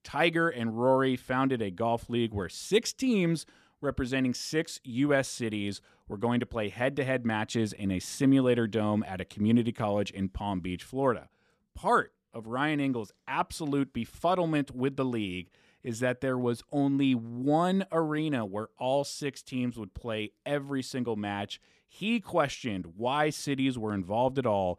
Tiger and Rory founded a golf league where six teams representing six US cities were going to play head-to-head matches in a simulator dome at a community college in Palm Beach, Florida. Part of Ryan Engel's absolute befuddlement with the league is that there was only one arena where all six teams would play every single match. He questioned why cities were involved at all